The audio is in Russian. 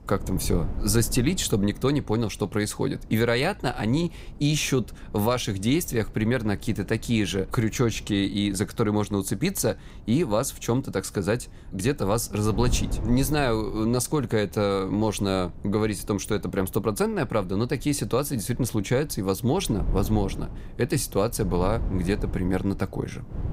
как там все застелить, чтобы никто не понял, что происходит. И, вероятно, они ищут в ваших действиях примерно какие-то такие же крючочки, и за которые можно уцепиться, и вас в чем-то, так сказать, где-то вас разоблачить. Не знаю, насколько это можно говорить о том, что это прям стопроцентная правда, но такие ситуации действительно случаются, и, возможно, возможно, эта ситуация была где-то примерно такой же.